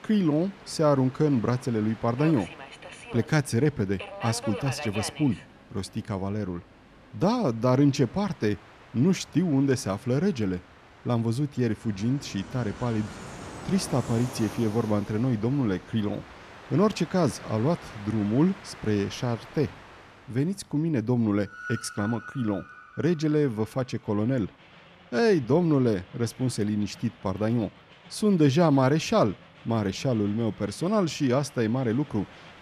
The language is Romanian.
Crilon se aruncă în brațele lui Pardagnon. Plecați repede, ascultați ce vă spun!" rosti cavalerul. Da, dar în ce parte? Nu știu unde se află regele. L-am văzut ieri fugind și tare palid. Trista apariție fie vorba între noi, domnule Crilon. În orice caz, a luat drumul spre Charte. Veniți cu mine, domnule, exclamă Crilon. Regele vă face colonel. Ei, domnule, răspunse liniștit Pardaion, sunt deja mareșal, mareșalul meu personal și asta e mare lucru.